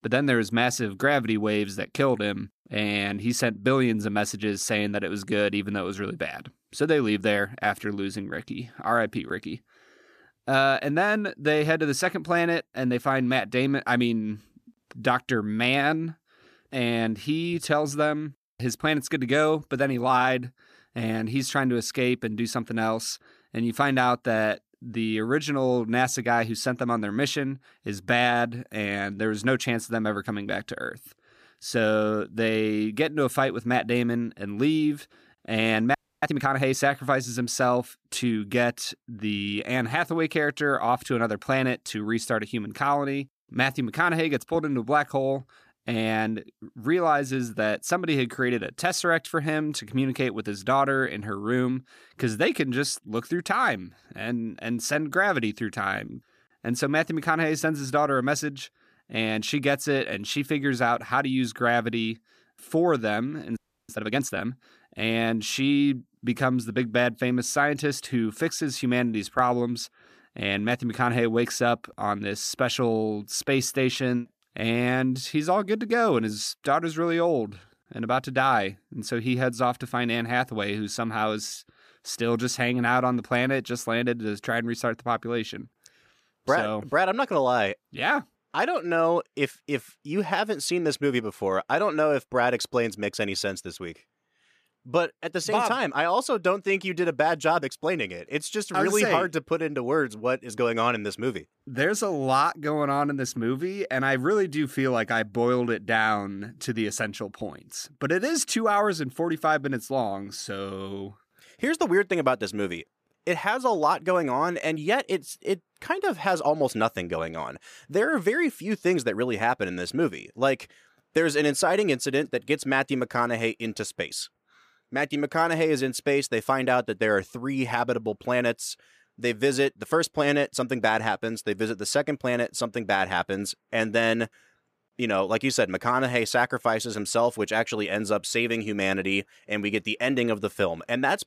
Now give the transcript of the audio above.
but then there was massive gravity waves that killed him and he sent billions of messages saying that it was good even though it was really bad so they leave there after losing ricky rip ricky uh, and then they head to the second planet and they find matt damon i mean dr man and he tells them his planet's good to go but then he lied and he's trying to escape and do something else and you find out that the original NASA guy who sent them on their mission is bad and there is no chance of them ever coming back to Earth. So they get into a fight with Matt Damon and leave, and Matthew McConaughey sacrifices himself to get the Anne Hathaway character off to another planet to restart a human colony. Matthew McConaughey gets pulled into a black hole. And realizes that somebody had created a tesseract for him to communicate with his daughter in her room because they can just look through time and, and send gravity through time. And so Matthew McConaughey sends his daughter a message and she gets it and she figures out how to use gravity for them instead of against them. And she becomes the big bad famous scientist who fixes humanity's problems. And Matthew McConaughey wakes up on this special space station. And he's all good to go, and his daughter's really old and about to die, and so he heads off to find Anne Hathaway, who somehow is still just hanging out on the planet, just landed to try and restart the population. Brad, so, Brad, I'm not gonna lie. Yeah, I don't know if if you haven't seen this movie before, I don't know if Brad explains makes any sense this week. But at the same Bob, time, I also don't think you did a bad job explaining it. It's just I'll really say, hard to put into words what is going on in this movie. There's a lot going on in this movie, and I really do feel like I boiled it down to the essential points. But it is two hours and 45 minutes long, so. Here's the weird thing about this movie it has a lot going on, and yet it's, it kind of has almost nothing going on. There are very few things that really happen in this movie. Like, there's an inciting incident that gets Matthew McConaughey into space. Matthew McConaughey is in space. They find out that there are three habitable planets. They visit the first planet, something bad happens. They visit the second planet, something bad happens. And then, you know, like you said, McConaughey sacrifices himself, which actually ends up saving humanity. And we get the ending of the film. And that's